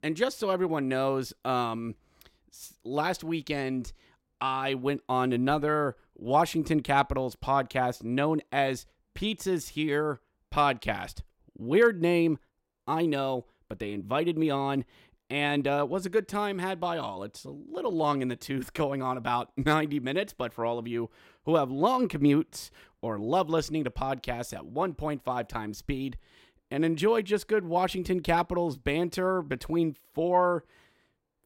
And just so everyone knows... Um, Last weekend, I went on another Washington Capitals podcast known as Pizzas Here Podcast. Weird name, I know, but they invited me on and it uh, was a good time had by all. It's a little long in the tooth going on about 90 minutes, but for all of you who have long commutes or love listening to podcasts at 1.5 times speed and enjoy just good Washington Capitals banter between four